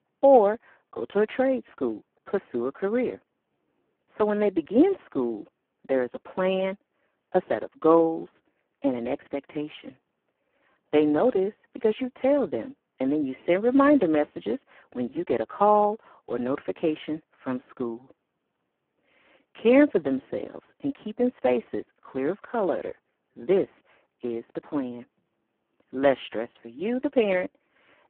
or go to a trade school pursue a career so when they begin school there is a plan a set of goals and an expectation they notice because you tell them and then you send reminder messages when you get a call or notification from school. Caring for themselves and keeping spaces clear of color, this is the plan. Less stress for you, the parent,